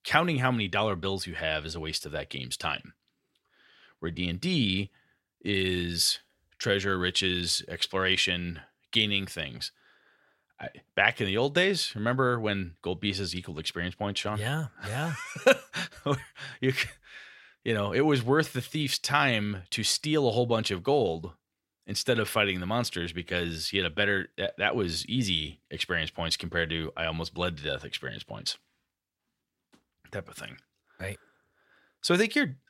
counting how many dollar bills you have is a waste of that game's time. Where D and D is treasure, riches, exploration. Gaining things, I, back in the old days, remember when gold pieces equaled experience points, Sean? Yeah, yeah. you, you know, it was worth the thief's time to steal a whole bunch of gold instead of fighting the monsters because he had a better—that that was easy experience points compared to I almost bled to death experience points. Type of thing, right? So I think